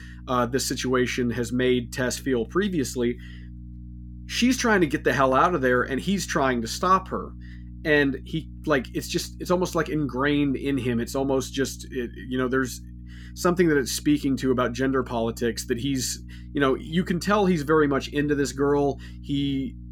this situation has made Tess feel previously, she's trying to get the hell out of there and he's trying to stop her. And he, like, it's just, it's almost like ingrained in him. It's almost just, it, you know, there's something that it's speaking to about gender politics that he's you know you can tell he's very much into this girl he